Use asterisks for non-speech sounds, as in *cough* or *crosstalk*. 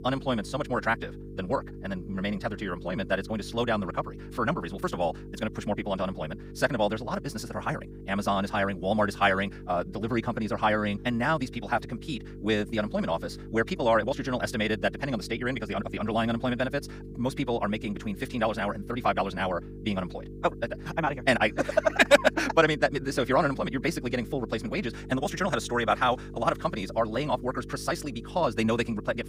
unemployment so much more attractive than work and then remaining tethered to your employment that it's going to slow down the recovery for a number of reasons. Well, first of all, it's going to push more people onto unemployment. Second of all, there's a lot of businesses that are hiring. Amazon is hiring. Walmart is hiring. Uh, delivery companies are hiring. And now these people have to compete with the unemployment office, where people are. at Wall Street Journal estimated that, depending on the state you're in, because of the underlying unemployment benefits, most people are making between fifteen dollars an hour and thirty-five dollars an hour, being unemployed. Oh, I'm out of here. And I. *laughs* But I mean that so if you're on unemployment you're basically getting full replacement wages and the Wall Street Journal had a story about how a lot of companies are laying off workers precisely because they know they can repl- get